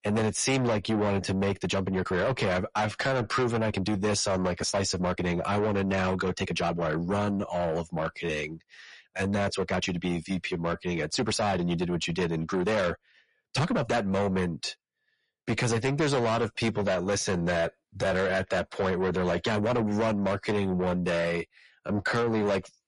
and then it seemed like you wanted to make the jump in your career. okay, I've, I've kind of proven I can do this on like a slice of marketing. I want to now go take a job where I run all of marketing and that's what got you to be VP of marketing at superside and you did what you did and grew there. Talk about that moment. Because I think there's a lot of people that listen that, that are at that point where they're like, yeah, I want to run marketing one day. I'm currently like